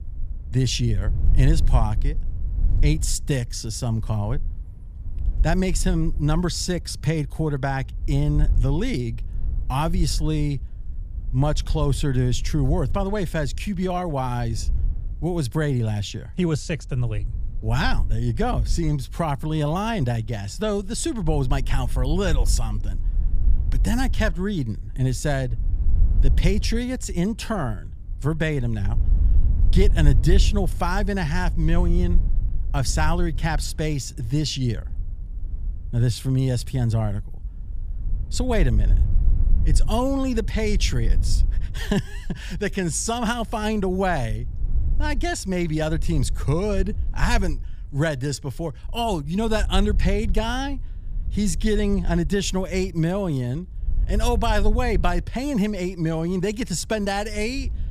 this year in his pocket eight sticks as some call it that makes him number six paid quarterback in the league. Obviously, much closer to his true worth. By the way, Fez, QBR wise, what was Brady last year? He was sixth in the league. Wow, there you go. Seems properly aligned, I guess. Though the Super Bowls might count for a little something. But then I kept reading, and it said the Patriots, in turn, verbatim now, get an additional five and a half million of salary cap space this year now this is from espn's article so wait a minute it's only the patriots that can somehow find a way i guess maybe other teams could i haven't read this before oh you know that underpaid guy he's getting an additional eight million and oh by the way by paying him eight million they get to spend that eight